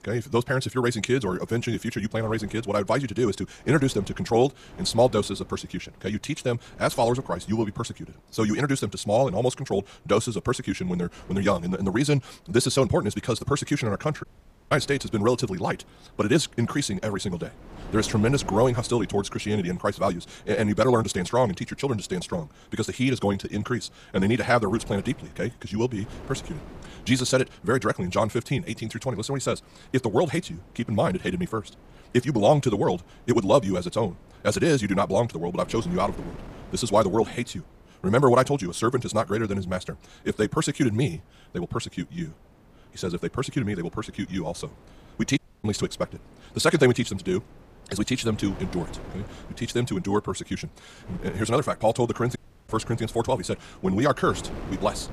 if those parents, if you're raising kids or eventually in the future you plan on raising kids, what I advise you to do is to introduce them to controlled and small doses of persecution. Okay. You teach them as followers of Christ, you will be persecuted so you introduce them to small and almost controlled doses of persecution when they're when they're young and the, and the reason this is so important is because the persecution in our country united states has been relatively light but it is increasing every single day there is tremendous growing hostility towards christianity and christ's values and you better learn to stand strong and teach your children to stand strong because the heat is going to increase, and they need to have their roots planted deeply, okay? Because you will be persecuted. Jesus said it very directly in John fifteen, eighteen through twenty. Listen to what he says. If the world hates you, keep in mind it hated me first. If you belong to the world, it would love you as its own. As it is, you do not belong to the world, but I've chosen you out of the world. This is why the world hates you. Remember what I told you a servant is not greater than his master if they persecuted me they will persecute you he says if they persecuted me they will persecute you also we teach families to expect it the second thing we teach them to do is we teach them to endure it okay we teach them to endure persecution and, and here's another fact Paul told the Corinthians 1 Corinthians 4:12 he said when we are cursed we bless